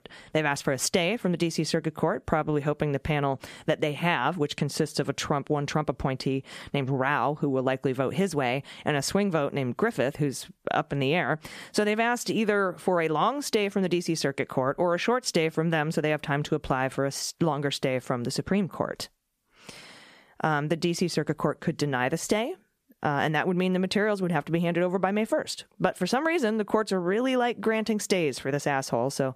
They've asked for a stay from the DC. Circuit Court, probably hoping the panel that they have, which consists of a Trump one Trump appointee named Rao who will likely vote his way, and a swing vote named Griffith, who's up in the air. So they've asked either for a long stay from the DC. Circuit Court or a short stay from them so they have time to apply for a longer stay from the Supreme Court. Um, the DC. Circuit Court could deny the stay. Uh, and that would mean the materials would have to be handed over by May 1st. But for some reason, the courts are really like granting stays for this asshole. So